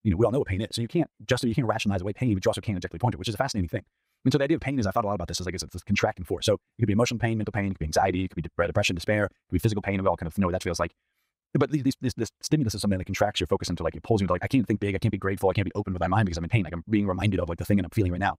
you know we all know what pain is. So you can't just You can't rationalize away pain, but you also can't objectively point to it, which is a fascinating thing and so the idea of pain is i thought a lot about this is like it's a, it's a contracting force so it could be emotional pain mental pain it could be anxiety it could be depression despair it could be physical pain and we all kind of know what that feels like but these, these this, this stimulus is something that contracts your focus into like it pulls you into like i can't think big i can't be grateful i can't be open with my mind because i'm in pain like i'm being reminded of like the thing and i'm feeling right now